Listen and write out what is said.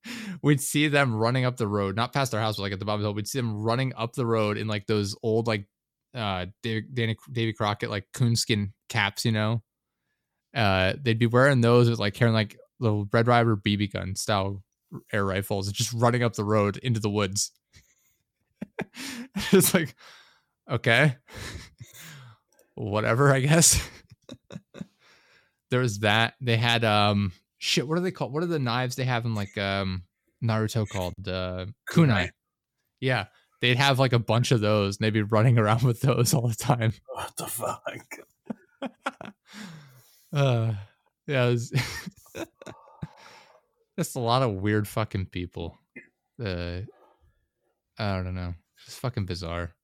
we'd see them running up the road, not past our house, but like at the bottom hill. We'd see them running up the road in like those old like uh, David Danny, Davy Crockett like coonskin caps. You know, uh, they'd be wearing those with like hair like. Red River BB gun style air rifles just running up the road into the woods. it's like, okay. Whatever, I guess. there was that. They had um, shit, what are they called? What are the knives they have in like um, Naruto called uh, kunai. Yeah, they'd have like a bunch of those maybe running around with those all the time. What the fuck? Uh, yeah, that's a lot of weird fucking people uh, I don't know it's fucking bizarre